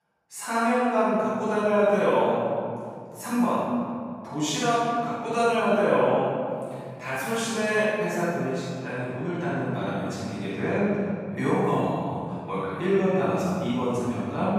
사명감 갖고 다녀야 돼요 3번 도시락 갖고 다녀야 돼요 다솔신의 회사 구내 식당이 문을 닫는 바람에 챙기게 된 요거. 뭘까요? 1번 가마솥, 2번 사명감,